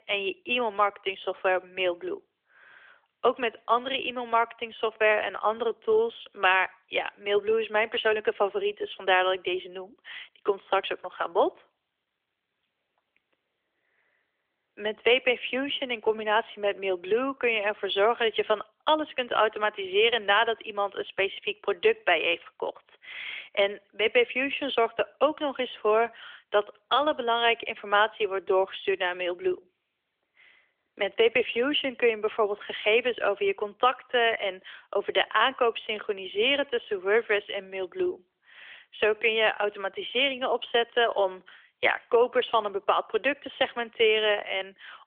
en je e marketing software Mailblue. Ook met andere e marketing software en andere tools, maar ja, Mailblue is mijn persoonlijke favoriet dus vandaar dat ik deze noem. Die komt straks ook nog aan bod. Met WP Fusion in combinatie met Mailblue kun je ervoor zorgen dat je van alles kunt automatiseren nadat iemand een specifiek product bij je heeft gekocht. En WP Fusion zorgt er ook nog eens voor dat alle belangrijke informatie wordt doorgestuurd naar MailBlue. Met WP Fusion kun je bijvoorbeeld gegevens over je contacten en over de aankoop synchroniseren tussen WordPress en MailBlue. Zo kun je automatiseringen opzetten om ja, kopers van een bepaald product te segmenteren en